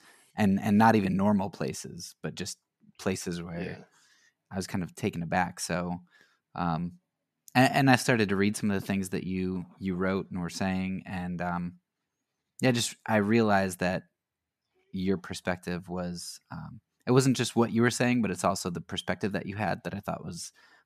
and, and not even normal places, but just places where yeah. I was kind of taken aback. So, um, and I started to read some of the things that you, you wrote and were saying, and um, yeah, just I realized that your perspective was um, it wasn't just what you were saying, but it's also the perspective that you had that I thought was